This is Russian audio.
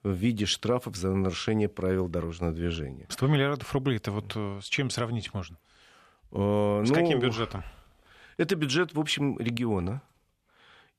в виде штрафов за нарушение правил дорожного движения. 100 миллиардов рублей, это вот с чем сравнить можно? С э, ну, каким бюджетом? Это бюджет, в общем, региона.